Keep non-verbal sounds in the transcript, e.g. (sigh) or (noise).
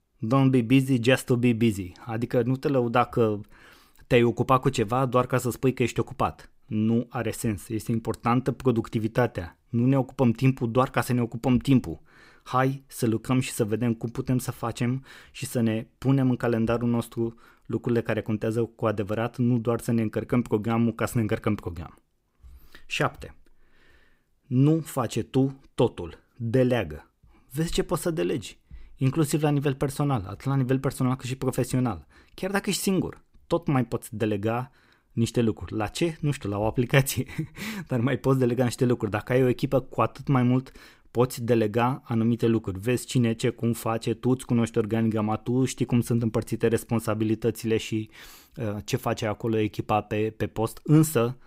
don't be busy just to be busy. Adică nu te lăuda dacă te-ai ocupat cu ceva doar ca să spui că ești ocupat nu are sens. Este importantă productivitatea. Nu ne ocupăm timpul doar ca să ne ocupăm timpul. Hai să lucrăm și să vedem cum putem să facem și să ne punem în calendarul nostru lucrurile care contează cu adevărat, nu doar să ne încărcăm programul ca să ne încărcăm program. 7. Nu face tu totul. Deleagă. Vezi ce poți să delegi. Inclusiv la nivel personal, atât la nivel personal cât și profesional. Chiar dacă ești singur, tot mai poți delega niște lucruri, la ce? Nu știu, la o aplicație (gânghi) dar mai poți delega niște lucruri dacă ai o echipă, cu atât mai mult poți delega anumite lucruri vezi cine ce, cum face, tu îți cunoști organigrama, tu știi cum sunt împărțite responsabilitățile și uh, ce face acolo echipa pe, pe post însă,